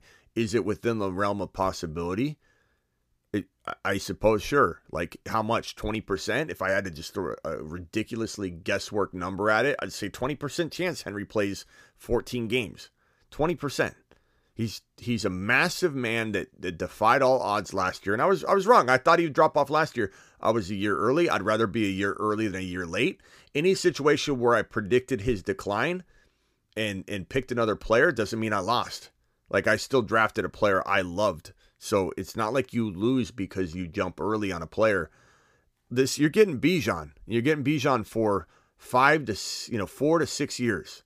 is it within the realm of possibility? It, I suppose, sure. Like, how much? 20%. If I had to just throw a ridiculously guesswork number at it, I'd say 20% chance Henry plays 14 games. 20%. He's he's a massive man that, that defied all odds last year. And I was I was wrong. I thought he'd drop off last year. I was a year early. I'd rather be a year early than a year late. Any situation where I predicted his decline and and picked another player doesn't mean I lost. Like I still drafted a player I loved. So it's not like you lose because you jump early on a player. This you're getting Bijan. You're getting Bijan for Five to you know, four to six years